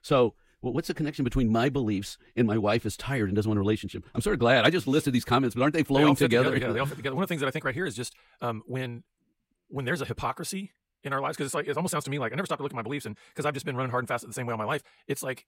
So well, What's the connection between my beliefs and my wife is tired and doesn't want a relationship? I'm sort of glad. I just listed these comments, but aren't they flowing they together? together? Yeah, you know? they all fit together. One of the things that I think right here is just um, when when there's a hypocrisy in our lives because it's like it almost sounds to me like I never stopped to look at my beliefs and because I've just been running hard and fast the same way all my life. It's like